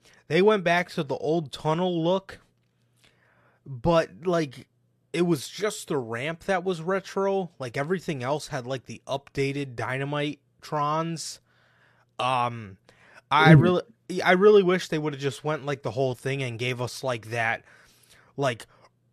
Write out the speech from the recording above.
they went back to the old tunnel look but like it was just the ramp that was retro like everything else had like the updated dynamite trons um Ooh. i really i really wish they would have just went like the whole thing and gave us like that like